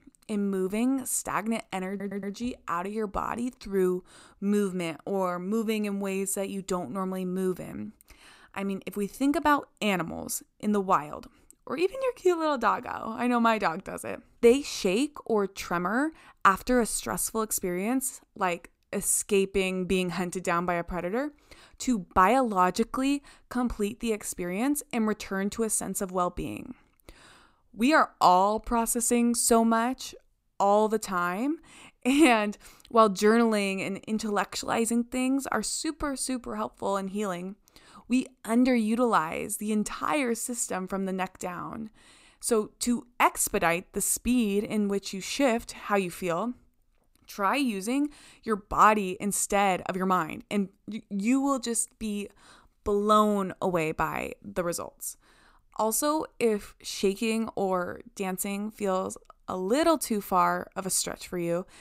In moving stagnant energy out of your body through movement or moving in ways that you don't normally move in. I mean, if we think about animals in the wild, or even your cute little doggo, I know my dog does it, they shake or tremor after a stressful experience, like escaping being hunted down by a predator, to biologically complete the experience and return to a sense of well being. We are all processing so much all the time and while journaling and intellectualizing things are super super helpful in healing we underutilize the entire system from the neck down so to expedite the speed in which you shift how you feel try using your body instead of your mind and you will just be blown away by the results also if shaking or dancing feels a little too far of a stretch for you.